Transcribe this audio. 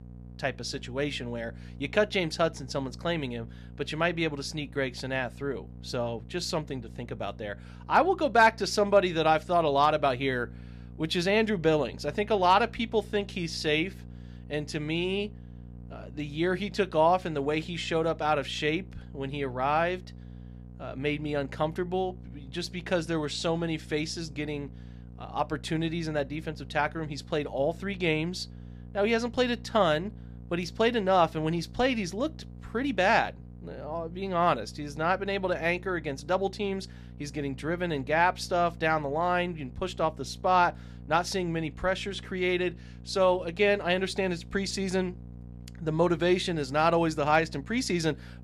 Type of situation where you cut James Hudson, someone's claiming him, but you might be able to sneak Greg Synat through. So, just something to think about there. I will go back to somebody that I've thought a lot about here, which is Andrew Billings. I think a lot of people think he's safe. And to me, uh, the year he took off and the way he showed up out of shape when he arrived uh, made me uncomfortable just because there were so many faces getting uh, opportunities in that defensive tackle room. He's played all three games. Now, he hasn't played a ton. But he's played enough, and when he's played, he's looked pretty bad, being honest. He's not been able to anchor against double teams. He's getting driven in gap stuff down the line, being pushed off the spot, not seeing many pressures created. So, again, I understand it's preseason. The motivation is not always the highest in preseason,